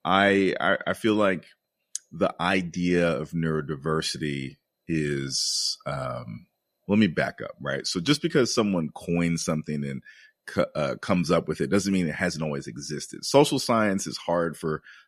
I, I i feel like the idea of neurodiversity is um let me back up right so just because someone coined something and uh, comes up with it doesn't mean it hasn't always existed. Social science is hard for